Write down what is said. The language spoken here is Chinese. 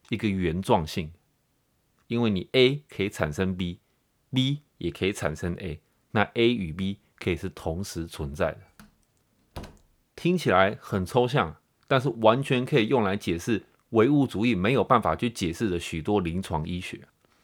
一个原状性，因为你 A 可以产生 B，B 也可以产生 A，那 A 与 B。可以是同时存在的，听起来很抽象，但是完全可以用来解释唯物主义没有办法去解释的许多临床医学